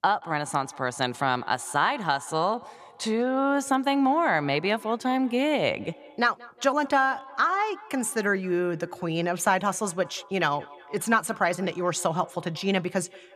up renaissance person from a side hustle to something more maybe a full-time gig now Jolenta, I consider you the queen of side hustles, which, you know, it's not surprising that you were so helpful to Gina because